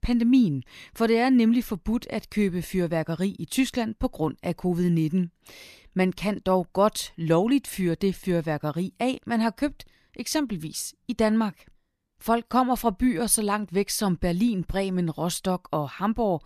pandemien, for det er nemlig forbudt at købe fyrværkeri i Tyskland på grund af covid-19. Man kan dog godt lovligt fyre det fyrværkeri af, man har købt, eksempelvis i Danmark. Folk kommer fra byer så langt væk som Berlin, Bremen, Rostock og Hamburg,